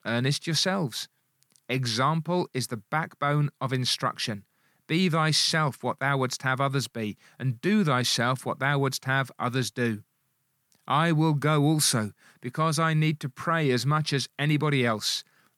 earnest yourselves. Example is the backbone of instruction. Be thyself what thou wouldst have others be, and do thyself what thou wouldst have others do. I will go also, because I need to pray as much as anybody else.